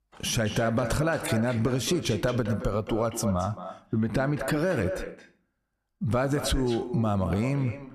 שהייתה בהתחלה, את קרינת בראשית, שהייתה בטמפרטורה עצמה, ובאתה מתקררת. ואז יצאו מאמרים,